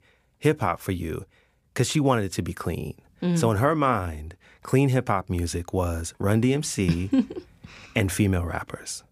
hip hop for you, because she wanted it to be clean. Mm-hmm. So in her mind, clean hip hop music was Run DMC and female rappers.